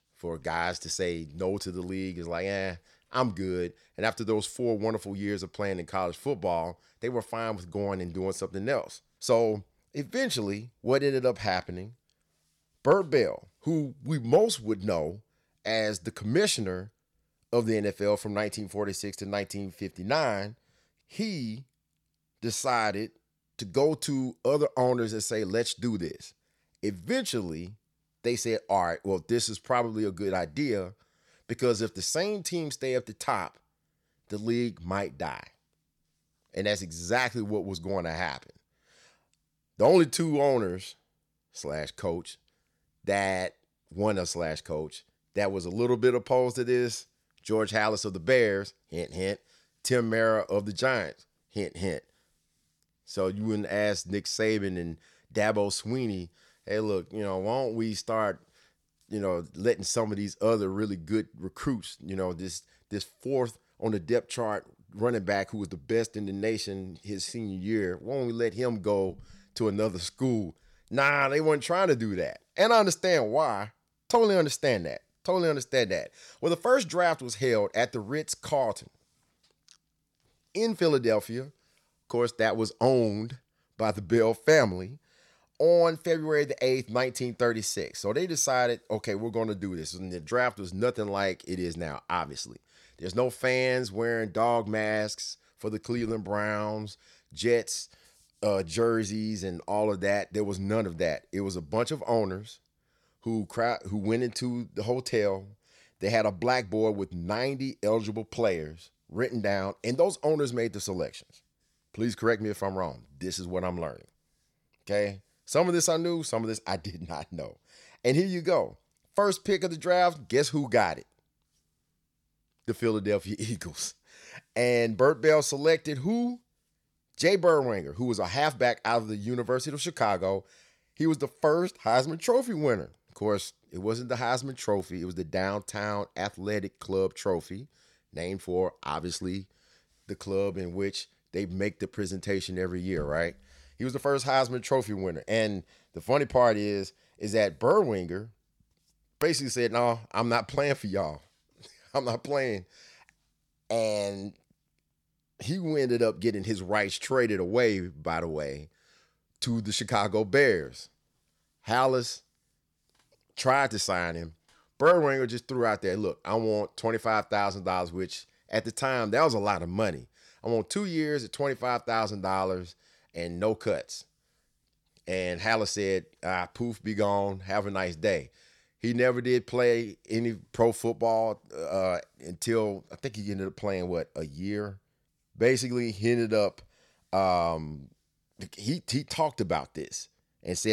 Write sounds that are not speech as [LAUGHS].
for guys to say no to the league. Is like, eh, I'm good. And after those four wonderful years of playing in college football, they were fine with going and doing something else. So eventually, what ended up happening? Burt Bell who we most would know as the commissioner of the nfl from 1946 to 1959, he decided to go to other owners and say, let's do this. eventually, they said, all right, well, this is probably a good idea because if the same team stay at the top, the league might die. and that's exactly what was going to happen. the only two owners slash coach that, one of slash coach that was a little bit opposed to this George Hallis of the bears, hint, hint, Tim Mara of the giants, hint, hint. So you wouldn't ask Nick Saban and Dabo Sweeney. Hey, look, you know, why don't we start, you know, letting some of these other really good recruits, you know, this, this fourth on the depth chart running back who was the best in the nation, his senior year. Why don't we let him go to another school? Nah, they weren't trying to do that. And I understand why, Totally understand that. Totally understand that. Well, the first draft was held at the Ritz Carlton in Philadelphia. Of course, that was owned by the Bell family on February the 8th, 1936. So they decided, okay, we're going to do this. And the draft was nothing like it is now, obviously. There's no fans wearing dog masks for the Cleveland Browns, Jets, uh jerseys, and all of that. There was none of that. It was a bunch of owners. Who, cried, who went into the hotel they had a blackboard with 90 eligible players written down and those owners made the selections please correct me if i'm wrong this is what i'm learning okay some of this i knew some of this i did not know and here you go first pick of the draft guess who got it the Philadelphia Eagles and Burt Bell selected who Jay Burringer who was a halfback out of the University of Chicago he was the first Heisman trophy winner course it wasn't the Heisman trophy it was the downtown athletic club trophy named for obviously the club in which they make the presentation every year right he was the first Heisman trophy winner and the funny part is is that Berwinger basically said no I'm not playing for y'all [LAUGHS] I'm not playing and he ended up getting his rights traded away by the way to the Chicago Bears Hallis Tried to sign him, Birdwinger just threw out there. Look, I want twenty-five thousand dollars, which at the time that was a lot of money. I want two years at twenty-five thousand dollars and no cuts. And Haller said, right, "Poof, be gone. Have a nice day." He never did play any pro football uh, until I think he ended up playing what a year. Basically, he ended up. Um, he he talked about this and